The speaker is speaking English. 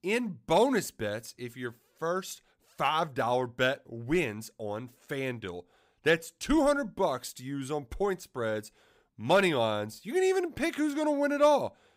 in bonus bets if your first $5 bet wins on fanduel that's 200 dollars to use on point spreads money lines you can even pick who's going to win it all